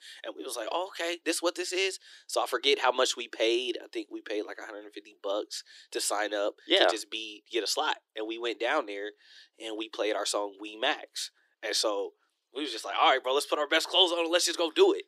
and we was like oh, okay this is what this is so i forget how much we paid i think we paid like 150 bucks to sign up yeah. to just be get a slot and we went down there and we played our song we max and so we was just like all right bro let's put our best clothes on and let's just go do it